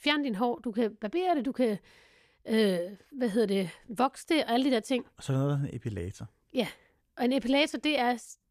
fjerne din hår. Du kan barbere det, du kan øh, hvad hedder det, vokse det og alle de der ting. så er der noget, der en epilator. Ja, og en epilator, det er